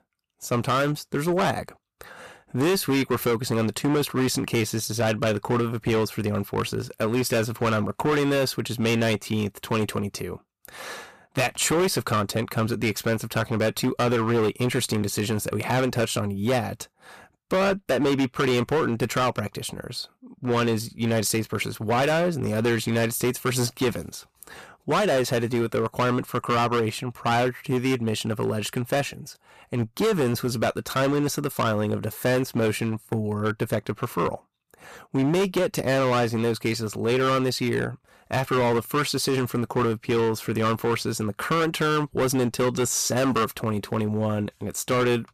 Sometimes there's a lag. This week, we're focusing on the two most recent cases decided by the Court of Appeals for the Armed Forces, at least as of when I'm recording this, which is May 19th, 2022. That choice of content comes at the expense of talking about two other really interesting decisions that we haven't touched on yet, but that may be pretty important to trial practitioners. One is United States versus Wide Eyes, and the other is United States versus Givens. White Eyes had to do with the requirement for corroboration prior to the admission of alleged confessions, and Givens was about the timeliness of the filing of defense motion for defective preferral. We may get to analyzing those cases later on this year. After all, the first decision from the Court of Appeals for the Armed Forces in the current term wasn't until December of 2021, and it started